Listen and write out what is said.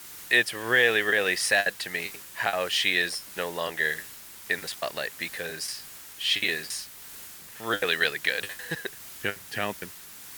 it's really really sad to me how she is no longer in the spotlight because she is really really good yeah talented